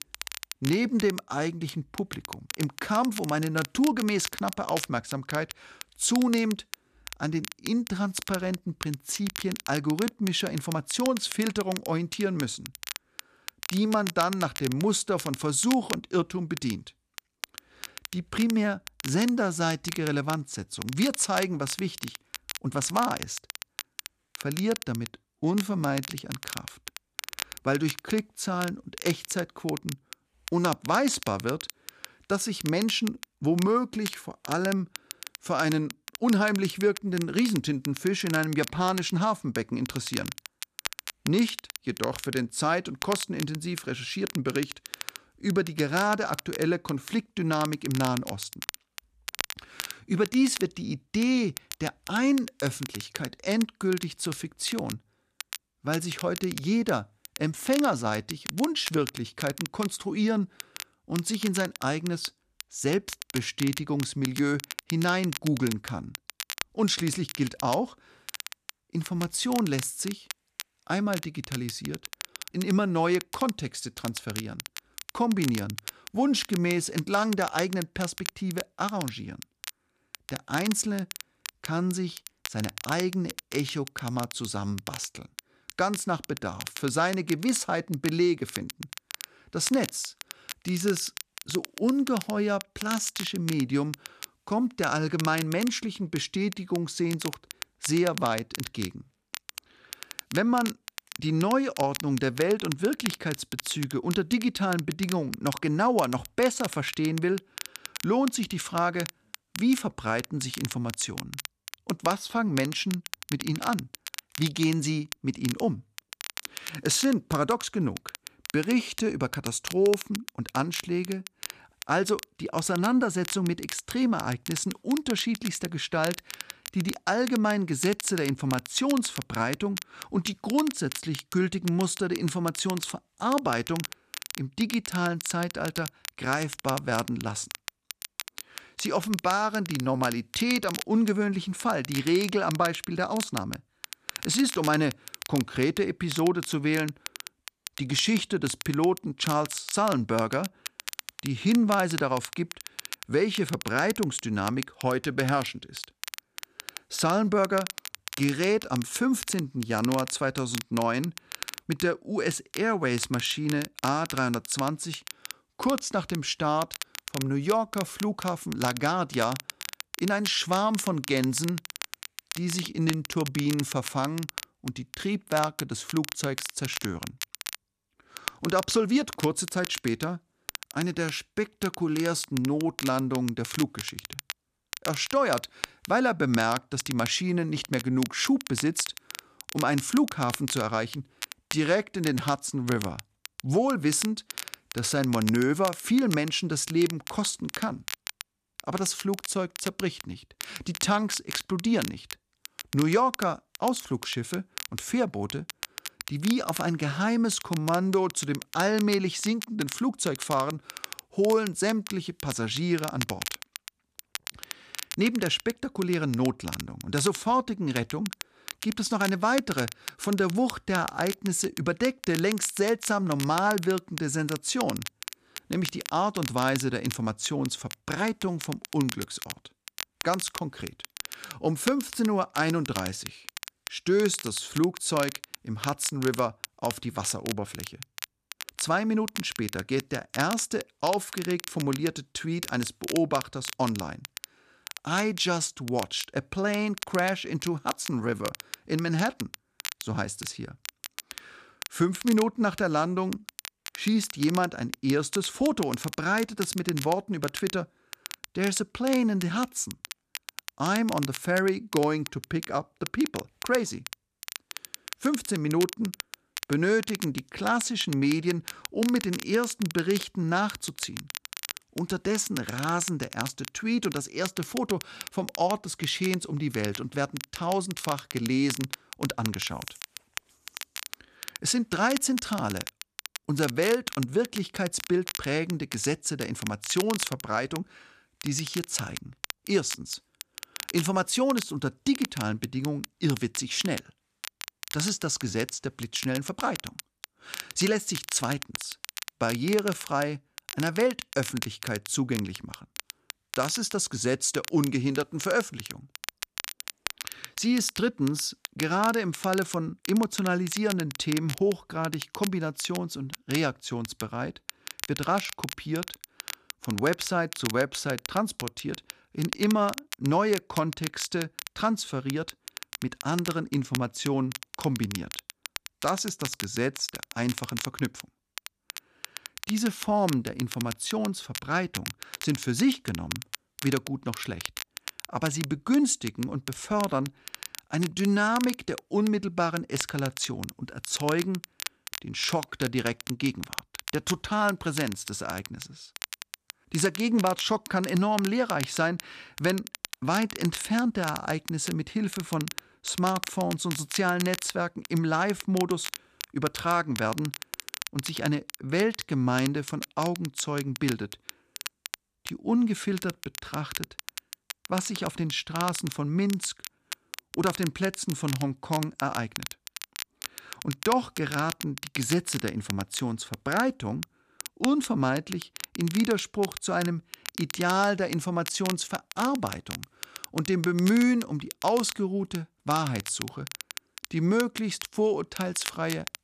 Neben dem eigentlichen Publikum im Kampf um eine naturgemäß knappe Aufmerksamkeit zunehmend an den intransparenten Prinzipien algorithmischer Informationsfilterung orientieren müssen, die man dann nach dem Muster von Versuch und Irrtum bedient. Die primär senderseitige Relevanzsetzung, wir zeigen, was wichtig und was wahr ist, verliert damit unvermeidlich an Kraft, weil durch Klickzahlen und Echtzeitquoten unabweisbar wird, dass sich Menschen womöglich vor allem für einen unheimlich wirkenden Riesentintenfisch in einem japanischen Hafenbecken interessieren. Nicht jedoch für den zeit- und kostenintensiv recherchierten Bericht über die gerade aktuelle Konfliktdynamik im Nahen Osten. Überdies wird die Idee der Einöffentlichkeit endgültig zur Fiktion, weil sich heute jeder empfängerseitig Wunschwirklichkeiten konstruieren und sich in sein eigenes Selbstbestätigungsmilieu hineingugeln kann. Und schließlich gilt auch, Information lässt sich, einmal digitalisiert, in immer neue Kontexte transferieren, kombinieren, wunschgemäß entlang der eigenen Perspektive arrangieren. Der Einzelne kann sich seine eigene Echokammer zusammenbasteln ganz nach Bedarf für seine Gewissheiten Belege finden. Das Netz, dieses so ungeheuer plastische Medium, kommt der allgemein menschlichen Bestätigungssehnsucht sehr weit entgegen. Wenn man die Neuordnung der Welt- und Wirklichkeitsbezüge unter digitalen Bedingungen noch genauer, noch besser verstehen will, lohnt sich die Frage, wie verbreiten sich Informationen? Und was fangen Menschen mit ihnen an? Wie gehen Sie mit ihnen um? Es sind, paradox genug, Berichte über Katastrophen und Anschläge, also die Auseinandersetzung mit Extremereignissen unterschiedlichster Gestalt, die die allgemeinen Gesetze der Informationsverbreitung und die grundsätzlich gültigen Muster der Informationsverarbeitung im digitalen Zeitalter greifbar werden lassen. Sie offenbaren die Normalität am ungewöhnlichen Fall, die Regel am Beispiel der Ausnahme. Es ist um eine konkrete Episode zu wählen, die Geschichte des Piloten Charles Salenberger, die Hinweise darauf gibt, welche Verbreitungsdynamik heute beherrschend ist. Salenberger gerät am 15. Januar 2009 mit der US Airways Maschine A320 kurz nach dem Start vom New Yorker Flughafen LaGuardia in einen Schwarm von Gänsen. Die sich in den Turbinen verfangen und die Triebwerke des Flugzeugs zerstören. Und absolviert kurze Zeit später eine der spektakulärsten Notlandungen der Fluggeschichte. Er steuert, weil er bemerkt, dass die Maschine nicht mehr genug Schub besitzt, um einen Flughafen zu erreichen, direkt in den Hudson River, wohl wissend, dass sein Manöver vielen Menschen das Leben kosten kann. Aber das Flugzeug zerbricht nicht, die Tanks explodieren nicht. New Yorker Ausflugsschiffe und Fährboote, die wie auf ein geheimes Kommando zu dem allmählich sinkenden Flugzeug fahren, holen sämtliche Passagiere an Bord. Neben der spektakulären Notlandung und der sofortigen Rettung gibt es noch eine weitere, von der Wucht der Ereignisse überdeckte, längst seltsam normal wirkende Sensation, nämlich die Art und Weise der Informationsverbreitung vom Unglücksort. Ganz konkret. Um 15.31 Uhr stößt das Flugzeug im Hudson River auf die Wasseroberfläche. Zwei Minuten später geht der erste aufgeregt formulierte Tweet eines Beobachters online. I just watched a plane crash into Hudson River in Manhattan, so heißt es hier. Fünf Minuten nach der Landung schießt jemand ein erstes Foto und verbreitet es mit den Worten über Twitter: There's a plane in the Hudson. I'm on the ferry going to pick up the people. Crazy. 15 Minuten benötigen die klassischen Medien, um mit den ersten Berichten nachzuziehen. Unterdessen rasen der erste Tweet und das erste Foto vom Ort des Geschehens um die Welt und werden tausendfach gelesen und angeschaut. Es sind drei zentrale, unser Welt- und Wirklichkeitsbild prägende Gesetze der Informationsverbreitung, die sich hier zeigen. Erstens. Information ist unter digitalen Bedingungen irrwitzig schnell. Das ist das Gesetz der blitzschnellen Verbreitung. Sie lässt sich zweitens barrierefrei einer Weltöffentlichkeit zugänglich machen. Das ist das Gesetz der ungehinderten Veröffentlichung. Sie ist drittens gerade im Falle von emotionalisierenden Themen hochgradig kombinations- und reaktionsbereit, wird rasch kopiert von Website zu Website transportiert, in immer neue Kontexte transferiert, mit anderen Informationen kombiniert. Das ist das Gesetz der einfachen Verknüpfung. Diese Formen der Informationsverbreitung sind für sich genommen weder gut noch schlecht, aber sie begünstigen und befördern eine Dynamik der unmittelbaren Eskalation und erzeugen den Schock der direkten Gegenwart, der totalen Präsenz des Ereignisses. Dieser Gegenwartschock kann enorm lehrreich sein, wenn weit entfernte Ereignisse mit Hilfe von Smartphones und sozialen Netzwerken im Live-Modus übertragen werden und sich eine Weltgemeinde von Augenzeugen bildet, die ungefiltert betrachtet, was sich auf den Straßen von Minsk oder auf den Plätzen von Hongkong ereignet. Und doch geraten die Gesetze der Informationsverbreitung Unvermeidlich in Widerspruch zu einem Ideal der Informationsverarbeitung und dem Bemühen um die ausgeruhte Wahrheitssuche, die möglichst vorurteilsfreie,